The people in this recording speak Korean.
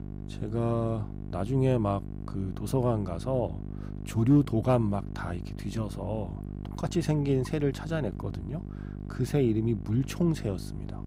제가 나중에 막그 도서관 가서 조류 도감 막다 이렇게 뒤져서 똑같이 생긴 새를 찾아냈거든요. 그새 이름이 물총새였습니다.